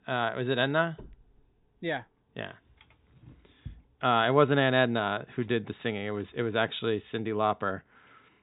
was it Edna? Yeah, yeah. Uh, it wasn't Ann Edna who did the singing. It was it was actually Cyndi Lauper.